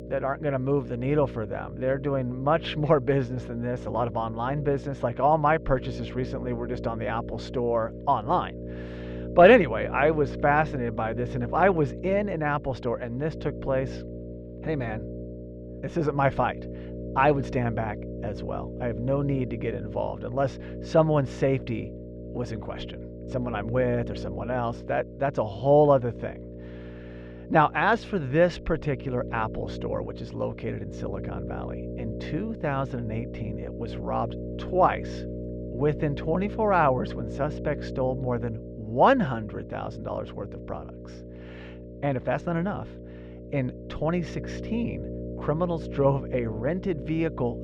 that aren't going to move the needle for them. They're doing much more business than this, a lot of online business, like all my purchases recently were just on the Apple Store online. But anyway, I was fascinated by this and if I was in an Apple Store and this took place, hey man, this isn't my fight. I would stand back as well. I have no need to get involved unless someone's safety was in question, someone I'm with or someone else. That that's a whole other thing. Now, as for this particular Apple store, which is located in Silicon Valley, in 2018, it was robbed twice within 24 hours when suspects stole more than $100,000 worth of products. And if that's not enough, in 2016, criminals drove a rented vehicle